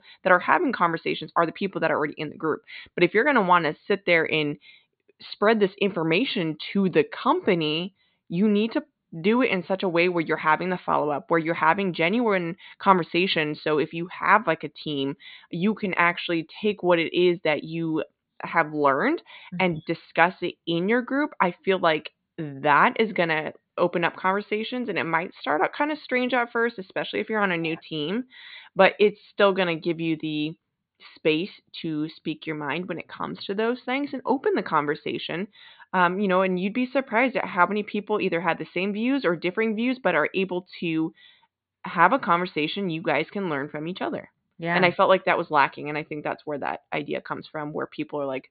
that are having conversations are the people that are already in the group. But if you're going to want to sit there and spread this information to the company, you need to do it in such a way where you're having the follow up, where you're having genuine conversations. So, if you have like a team, you can actually take what it is that you have learned mm-hmm. and discuss it in your group. I feel like that is going to. Open up conversations, and it might start out kind of strange at first, especially if you're on a new team. But it's still going to give you the space to speak your mind when it comes to those things and open the conversation. Um, you know, and you'd be surprised at how many people either had the same views or differing views, but are able to have a conversation. You guys can learn from each other. Yeah. And I felt like that was lacking, and I think that's where that idea comes from, where people are like,